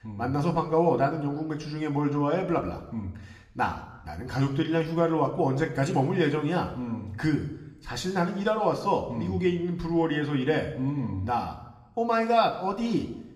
만나서 반가워, 나는 영국 맥주 중에 뭘 좋아해, 블라블라. 음. 나, 나는 가족들이랑 휴가를 왔고, 언제까지 머물 예정이야. 음. 그, 사실 나는 일하러 왔어. 음. 미국에 있는 브루어리에서 일해. 음. 나, 오 마이 갓, 어디,